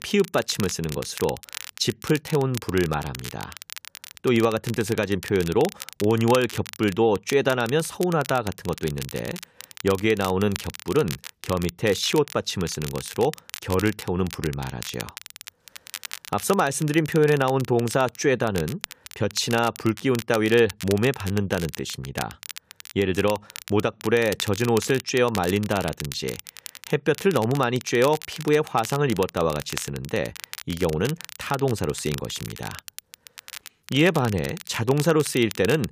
피읍받침을 쓰는 것으로 집을 태운 불을 말합니다. 또 이와 같은 뜻을 가진 표현으로 온유월 겹불도 쬐다 나면 서운하다 같은 것도 있는데 여기에 나오는 겹불은 겨밑에 시옷받침을 쓰는 것으로 겨를 태우는 불을 말하지요 앞서 말씀드린 표현에 나온 동사 쬐다는 볕이나 불기운 따위를 몸에 받는다는 뜻입니다. 예를 들어 모닥불에 젖은 옷을 쬐어 말린다라든지 햇볕을 너무 많이 쬐어 피부에 화상을 입었다와 같이 쓰는데 이 경우는 타동사로 쓰인 것입니다. 이에 반해 자동사로 쓰일 때는